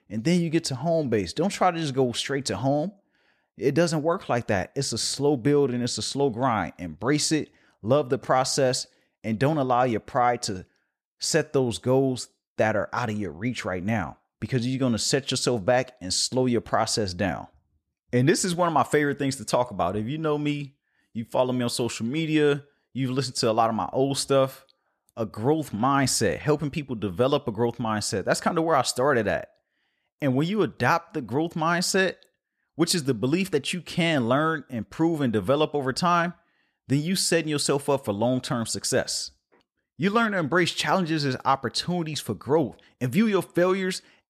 and then you get to home base. Don't try to just go straight to home. It doesn't work like that. It's a slow build and it's a slow grind. Embrace it, love the process, and don't allow your pride to set those goals that are out of your reach right now because you're going to set yourself back and slow your process down. And this is one of my favorite things to talk about. If you know me, you follow me on social media, you've listened to a lot of my old stuff a growth mindset, helping people develop a growth mindset. That's kind of where I started at. And when you adopt the growth mindset, which is the belief that you can learn, improve, and develop over time, then you setting yourself up for long term success. You learn to embrace challenges as opportunities for growth and view your failures